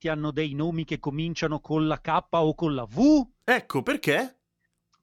hanno dei nomi che cominciano con la K o con la V? Ecco perché?